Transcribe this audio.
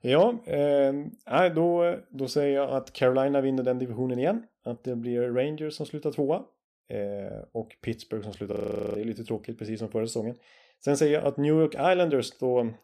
Ja, eh, då, då säger jag att Carolina vinner den divisionen igen. Att det blir Rangers som slutar tvåa. Eh, och Pittsburgh som slutar Det är lite tråkigt precis som förra säsongen. Sen säger jag att New York Islanders då